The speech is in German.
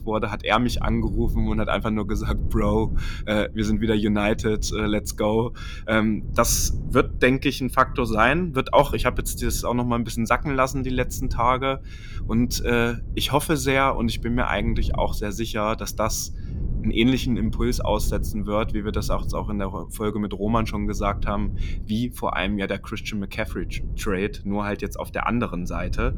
wurde, hat er mich angerufen und hat einfach nur gesagt: Bro, äh, wir sind wieder united, äh, let's go. Ähm, das war wird, denke ich, ein Faktor sein. Wird auch. Ich habe jetzt das auch noch mal ein bisschen sacken lassen die letzten Tage. Und äh, ich hoffe sehr und ich bin mir eigentlich auch sehr sicher, dass das einen ähnlichen Impuls aussetzen wird, wie wir das auch, jetzt auch in der Folge mit Roman schon gesagt haben, wie vor allem ja der Christian McCaffrey Trade, nur halt jetzt auf der anderen Seite.